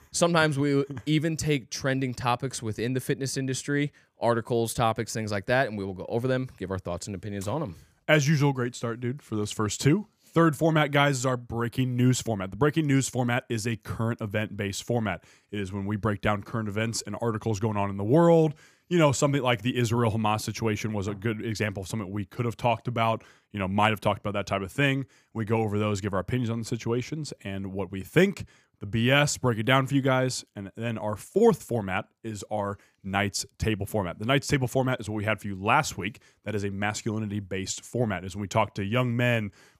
Sometimes we even take trending topics within the fitness industry, articles, topics, things like that and we will go over them, give our thoughts and opinions on them. As usual great start dude for those first two. Third format, guys, is our breaking news format. The breaking news format is a current event based format. It is when we break down current events and articles going on in the world. You know, something like the Israel Hamas situation was a good example of something we could have talked about, you know, might have talked about that type of thing. We go over those, give our opinions on the situations and what we think the bs break it down for you guys and then our fourth format is our knights table format the nights table format is what we had for you last week that is a masculinity based format is when we talk to young men